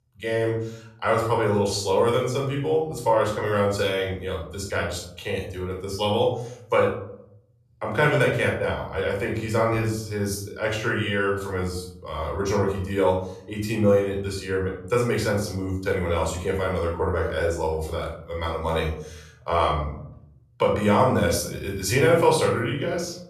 game. I was probably a little slower than some people as far as coming around saying, you know, this guy just can't do it at this level. But I'm kind of in that camp now. I, I think he's on his his extra year from his uh, original rookie deal, eighteen million this year. It doesn't make sense to move to anyone else. You can't find another quarterback at his level for that amount of money. Um, but beyond this, is he an NFL starter? You guys,